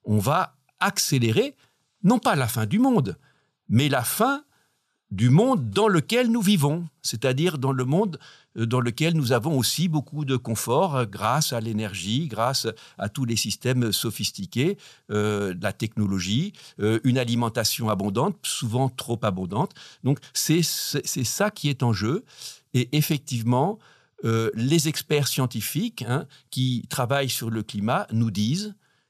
on va accélérer non pas la fin du monde, mais la fin du monde dans lequel nous vivons, c'est-à-dire dans le monde dans lequel nous avons aussi beaucoup de confort grâce à l'énergie, grâce à tous les systèmes sophistiqués, euh, la technologie, euh, une alimentation abondante, souvent trop abondante. Donc c'est, c'est, c'est ça qui est en jeu. Et effectivement, euh, les experts scientifiques hein, qui travaillent sur le climat nous disent